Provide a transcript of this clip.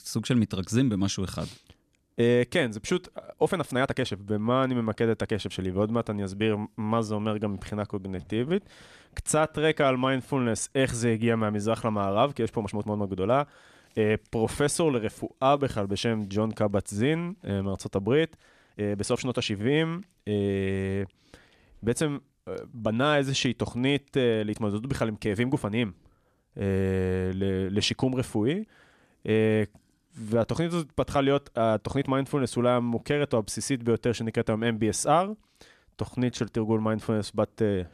סוג של מתרכזים במשהו אחד. Uh, כן, זה פשוט אופן הפניית הקשב, במה אני ממקד את הקשב שלי, ועוד מעט אני אסביר מה זה אומר גם מבחינה קוגנטיבית. קצת רקע על מיינדפולנס, איך זה הגיע מהמזרח למערב, כי יש פה משמעות מאוד מאוד גדולה. Uh, פרופסור לרפואה בכלל בשם ג'ון קאבט זין, מארה״ב, בסוף שנות ה-70, uh, בעצם... בנה איזושהי תוכנית להתמודדות בכלל עם כאבים גופניים לשיקום רפואי. והתוכנית הזאת פתחה להיות התוכנית מיינדפולנס אולי המוכרת או הבסיסית ביותר שנקראת היום MBSR, תוכנית של תרגול מיינדפולנס בת